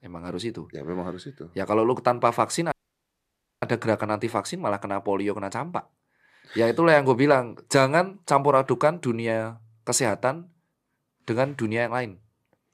emang harus itu ya, memang harus itu ya. Kalau lu tanpa vaksin, ada gerakan anti vaksin, malah kena polio, kena campak. Ya itulah yang gue bilang Jangan campur adukan dunia kesehatan Dengan dunia yang lain